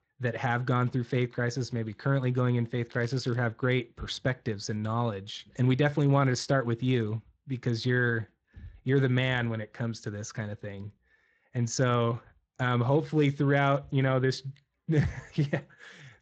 that have gone through faith crisis, maybe currently going in faith crisis or have great perspectives and knowledge and we definitely wanted to start with you because you're you're the man when it comes to this kind of thing. And so um hopefully throughout you know this yeah